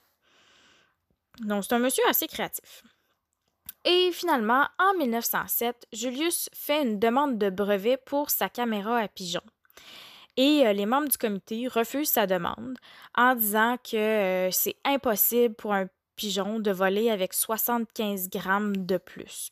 Donc, c'est un monsieur assez créatif. Et finalement, en 1907, Julius fait une demande de brevet pour sa caméra à pigeon. Et euh, les membres du comité refusent sa demande en disant que euh, c'est impossible pour un pigeon de voler avec 75 grammes de plus,